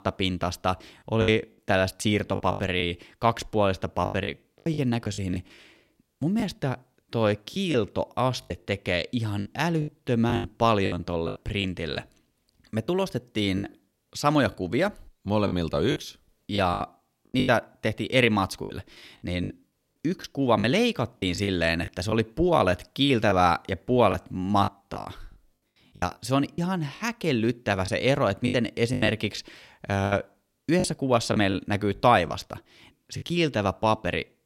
oli tällaista siirtopaperia, kaksipuolista paperia, kaiken näköisiä, niin mun mielestä toi kiiltoaste tekee ihan älyttömän paljon tolle printille. Me tulostettiin samoja kuvia. Molemmilta yksi. Ja niitä tehtiin eri matskuille. Niin yksi kuva me leikattiin silleen, että se oli puolet kiiltävää ja puolet mattaa. Ja se on ihan häkellyttävä se ero, että miten esimerkiksi äh, yhdessä kuvassa meillä näkyy taivasta. Se kiiltävä paperi